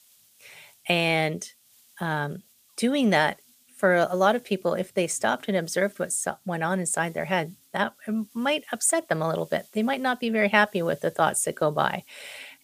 And um, doing that for a lot of people, if they stopped and observed what went on inside their head, that might upset them a little bit. They might not be very happy with the thoughts that go by.